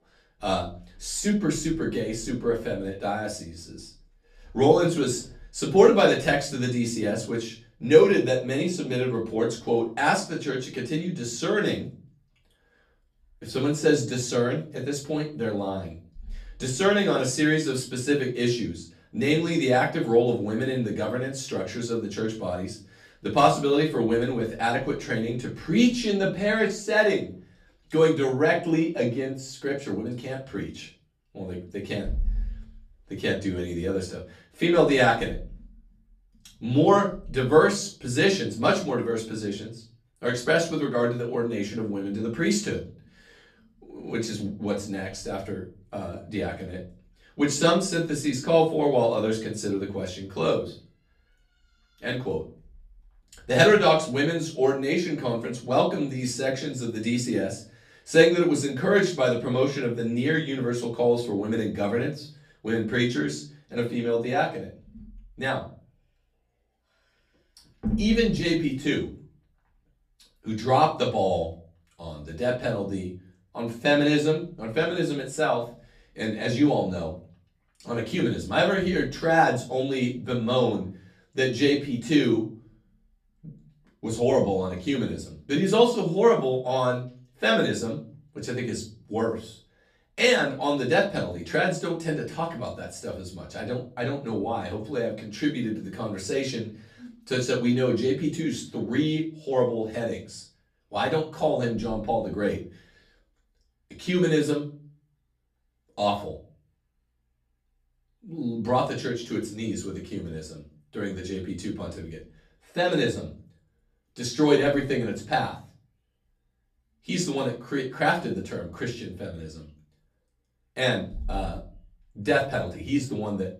Uh, Super, super gay, super effeminate dioceses. Rollins was supported by the text of the DCS, which noted that many submitted reports, quote, ask the church to continue discerning. If someone says discern at this point, they're lying. Discerning on a series of specific issues, namely the active role of women in the governance structures of the church bodies, the possibility for women with adequate training to preach in the parish setting, going directly against scripture. Women can't preach. Well, they, they, can't, they can't do any of the other stuff. Female diaconate. More diverse positions, much more diverse positions, are expressed with regard to the ordination of women to the priesthood, which is what's next after uh, diaconate, which some syntheses call for while others consider the question closed. End quote. The heterodox Women's Ordination Conference welcomed these sections of the DCS. Saying that it was encouraged by the promotion of the near universal calls for women in governance, women preachers, and a female diaconate. Now, even JP2, who dropped the ball on the death penalty, on feminism, on feminism itself, and as you all know, on ecumenism. I ever hear trads only bemoan that JP2 was horrible on ecumenism, but he's also horrible on. Feminism, which I think is worse, and on the death penalty. Trads don't tend to talk about that stuff as much. I don't, I don't know why. Hopefully, I've contributed to the conversation such that we know JP2's three horrible headings. Why well, don't call him John Paul the Great? Ecumenism, awful. L- brought the church to its knees with ecumenism during the JP2 pontificate. Feminism, destroyed everything in its path. He's the one that cre- crafted the term Christian feminism and uh, death penalty. He's the one that